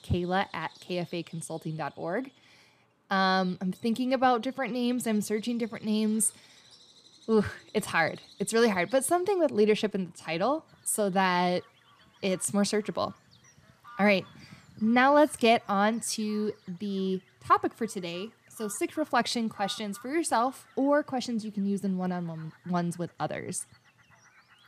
kayla at kfa um, i'm thinking about different names i'm searching different names Ooh, it's hard it's really hard but something with leadership in the title so that it's more searchable all right now let's get on to the topic for today so six reflection questions for yourself or questions you can use in one-on-one ones with others